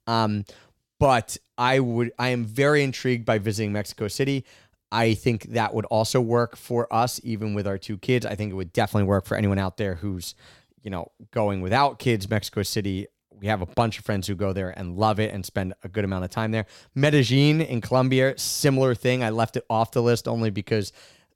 Um, but I would, I am very intrigued by visiting Mexico City. I think that would also work for us, even with our two kids. I think it would definitely work for anyone out there who's, you know, going without kids. Mexico City. We have a bunch of friends who go there and love it and spend a good amount of time there. Medellin in Colombia, similar thing. I left it off the list only because.